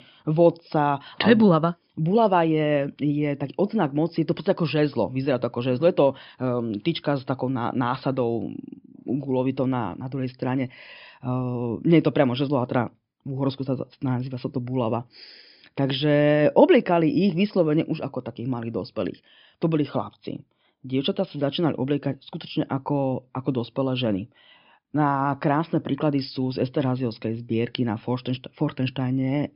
vodca. Čo je bulava? Bulava je, je taký odznak moci, je to podstate ako žezlo, vyzerá to ako žezlo, je to um, tyčka s takou násadou gulovitou na, na druhej strane. Uh, nie je to priamo žezlo, a teda v Uhorsku sa nazýva sa to bulava. Takže oblikali ich vyslovene už ako takých malých dospelých. To boli chlapci dievčatá sa začínali obliekať skutočne ako, ako dospelé ženy. Na krásne príklady sú z Esterhaziovskej zbierky na Fortensteine,